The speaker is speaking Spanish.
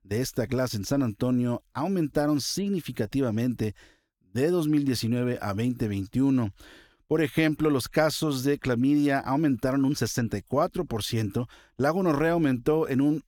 de esta clase en San Antonio aumentaron significativamente de 2019 a 2021. Por ejemplo, los casos de clamidia aumentaron un 64%, la gonorrea aumentó en un